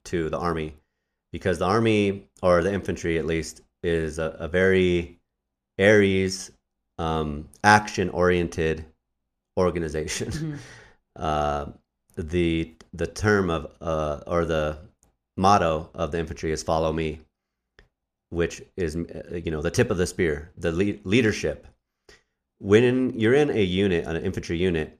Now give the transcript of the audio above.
to the army because the army, or the infantry at least, is a, a very Aries um, action oriented organization. Mm-hmm. Uh, the The term of, uh, or the motto of the infantry is follow me, which is, you know, the tip of the spear, the le- leadership. When in, you're in a unit, an infantry unit, the,